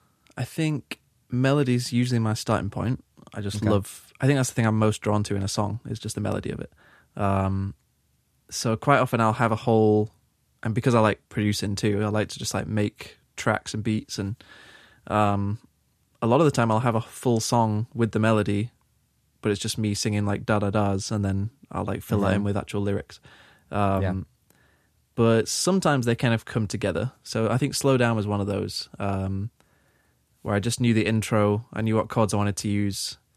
I think melody is usually my starting point. I just okay. love. I think that's the thing I'm most drawn to in a song is just the melody of it. Um, so quite often I'll have a whole, and because I like producing too, I like to just like make tracks and beats, and um, a lot of the time I'll have a full song with the melody. But it's just me singing like da da da's, and then I'll like fill that mm-hmm. in with actual lyrics. Um, yeah. But sometimes they kind of come together. So I think Slow Down was one of those um, where I just knew the intro, I knew what chords I wanted to use,